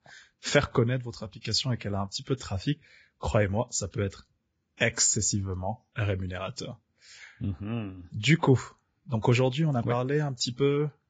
faire connaître votre application et qu'elle a un petit peu de trafic, croyez-moi, ça peut être excessivement rémunérateur. Mm-hmm. Du coup, donc aujourd'hui, on a ouais. parlé un petit peu